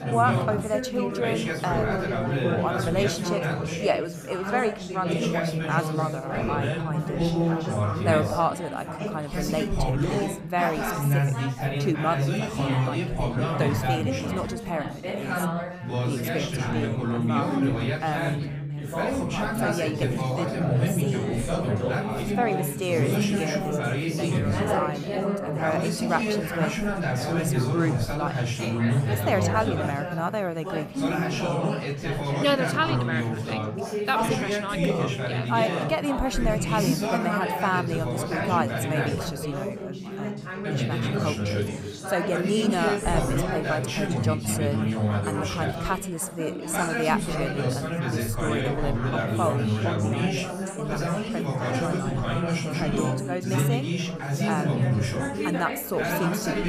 work over their children um, or other relationships. Yeah, it was it was very confronting. And watching it as a mother, I I kind of there are parts of it that I can kind of relate to, but it is very specific to mothers. I think like those feelings. It's not just parenthood; it is the experience of being a mum. So yeah, you get these. The, you see. It's very mysterious to begin with, isn't it, with Leda on this island and her interactions with this group of, like, I guess they're Italian American, are they, or are they Greek American? No, they're Italian American. I think that was the impression I got. Yeah, I get the impression they're Italian, but then they had family on this Greek island, so maybe it's just you know a, a mishmash of cultures. So again, Nina um, is played by Dakota Johnson, and the kind of catalyst for the, some of the action and and the story that will Im- unfold on the island in that. Present day timeline is her daughter goes missing, um, and that sort of seems to